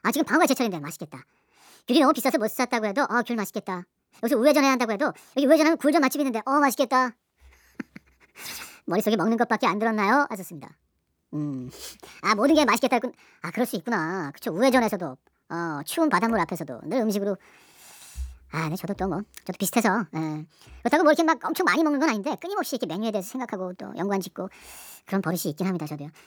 아, 지금 방어가 제철인데 맛있겠다. 귤이 너무 비싸서 못 샀다고 해도, 아귤 맛있겠다. 여기서 우회전해야 한다고 해도, 여기 우회전하면 굴전 맛집이 있는데, 어, 맛있겠다. 머릿속에 먹는 것밖에 안 들었나요? 하셨습니다. 음. 아, 모든 게 맛있겠다 했군. 아, 그럴 수 있구나. 그쵸. 우회전에서도, 어, 추운 바닷물 앞에서도 늘 음식으로. 아, 네, 저도 또 뭐, 저도 비슷해서. 에. 그렇다고 뭐 이렇게 막 엄청 많이 먹는 건 아닌데 끊임없이 이렇게 메뉴에 대해서 생각하고 또 연구한 짓고 그런 버릇이 있긴 합니다. 저도요.